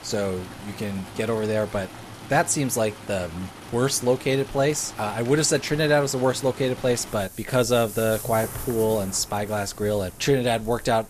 So you can get over there, but that seems like the Worst located place. Uh, I would have said Trinidad was the worst located place, but because of the quiet pool and Spyglass Grill, and Trinidad worked out